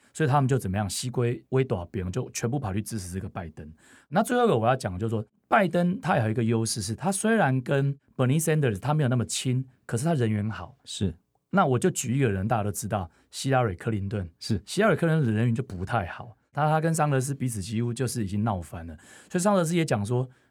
，所以他们就怎么样西归威，朵边，就全部跑去支持这个拜登。那最后一个我要讲的就是说，拜登他有一个优势是，他虽然跟 Bernie Sanders 他没有那么亲，可是他人缘好。是，那我就举一个人大家都知道，希拉里克林顿是希拉里克林顿人缘就不太好。他他跟桑德斯彼此几乎就是已经闹翻了，所以桑德斯也讲说。